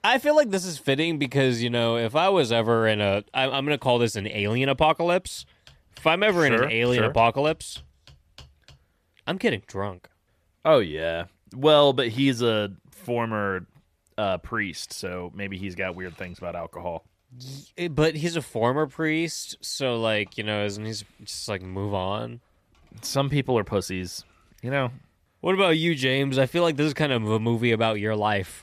I feel like this is fitting because you know, if I was ever in a, I'm going to call this an alien apocalypse. If I'm ever sure, in an alien sure. apocalypse, I'm getting drunk. Oh yeah. Well, but he's a former. A uh, priest, so maybe he's got weird things about alcohol. But he's a former priest, so like you know, doesn't he just like move on? Some people are pussies, you know. What about you, James? I feel like this is kind of a movie about your life.